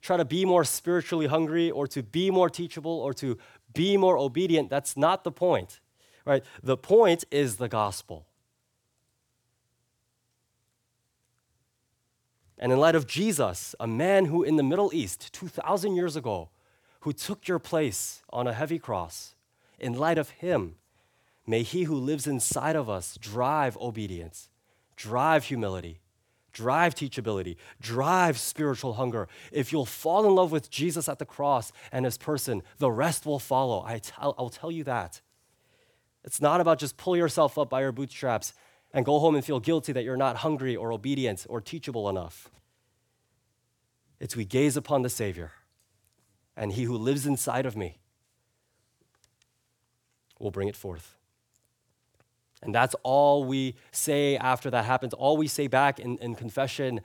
try to be more spiritually hungry or to be more teachable or to be more obedient that's not the point right the point is the gospel and in light of jesus a man who in the middle east 2000 years ago who took your place on a heavy cross in light of him may he who lives inside of us drive obedience drive humility Drive teachability, drive spiritual hunger. If you'll fall in love with Jesus at the cross and his person, the rest will follow. I I I'll tell you that. It's not about just pull yourself up by your bootstraps and go home and feel guilty that you're not hungry or obedient or teachable enough. It's we gaze upon the Savior, and he who lives inside of me will bring it forth. And that's all we say after that happens. All we say back in, in confession